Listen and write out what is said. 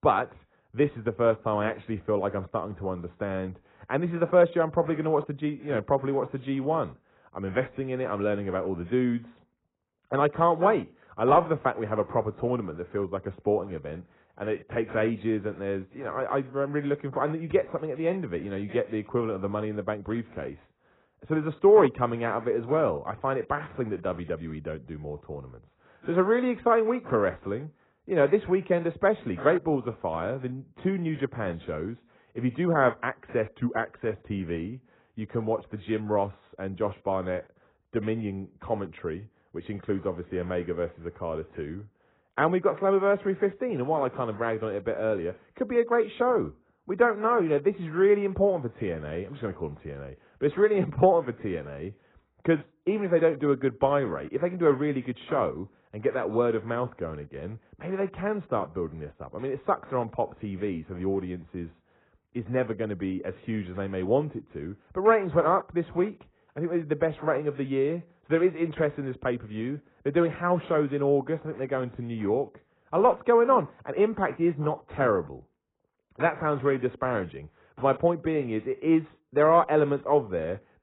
but this is the first time I actually feel like I'm starting to understand and this is the first year I'm probably going to watch the G, you know, probably watch the G1. I'm investing in it, I'm learning about all the dudes. And I can't wait. I love the fact we have a proper tournament that feels like a sporting event and that it takes ages. And there's, you know, I, I'm really looking for, and that you get something at the end of it. You know, you get the equivalent of the Money in the Bank briefcase. So there's a story coming out of it as well. I find it baffling that WWE don't do more tournaments. So it's a really exciting week for wrestling. You know, this weekend especially Great Balls of Fire, the two New Japan shows. If you do have access to Access TV, you can watch the Jim Ross and Josh Barnett Dominion commentary which includes, obviously, Omega versus Okada 2. And we've got Slammiversary 15. And while I kind of ragged on it a bit earlier, it could be a great show. We don't know. You know, this is really important for TNA. I'm just going to call them TNA. But it's really important for TNA because even if they don't do a good buy rate, if they can do a really good show and get that word of mouth going again, maybe they can start building this up. I mean, it sucks they're on pop TV, so the audience is is never going to be as huge as they may want it to. But ratings went up this week. I think they did the best writing of the year. So there is interest in this pay-per-view. They're doing house shows in August. I think they're going to New York. A lot's going on. And impact is not terrible. That sounds really disparaging. But my point being is it is there are elements of there